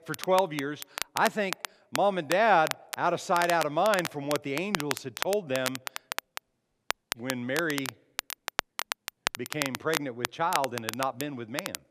for 12 years. I think mom and dad, out of sight, out of mind, from what the angels had told them. When Mary became pregnant with child and had not been with man,